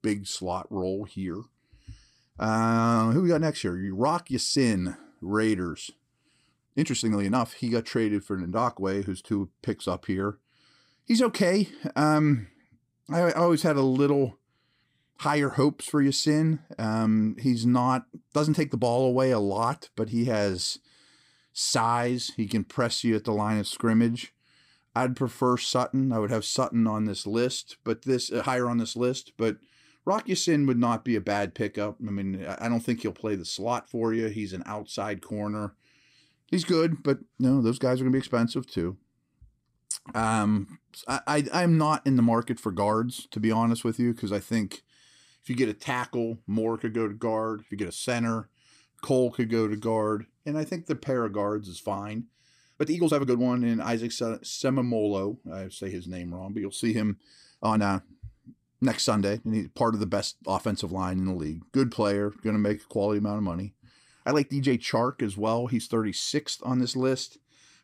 big slot role here. Uh, who we got next here? You rock Yassin you Raiders. Interestingly enough, he got traded for Nandakwe, who's two picks up here. He's okay. Um, I, I always had a little. Higher hopes for Yasin. Um He's not, doesn't take the ball away a lot, but he has size. He can press you at the line of scrimmage. I'd prefer Sutton. I would have Sutton on this list, but this uh, higher on this list, but Rocky sin would not be a bad pickup. I mean, I don't think he'll play the slot for you. He's an outside corner. He's good, but you no, know, those guys are going to be expensive too. Um, I, I, I'm not in the market for guards, to be honest with you, because I think. If you get a tackle, Moore could go to guard. If you get a center, Cole could go to guard. And I think the pair of guards is fine, but the Eagles have a good one in Isaac Semimolo. I say his name wrong, but you'll see him on uh, next Sunday, and he's part of the best offensive line in the league. Good player, going to make a quality amount of money. I like DJ Chark as well. He's thirty-sixth on this list.